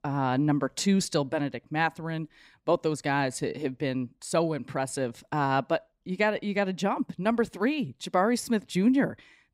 number two, still Benedict Matherin. Both those guys ha- have been so impressive. Uh, but you gotta you gotta jump. Number three, Jabari Smith Jr.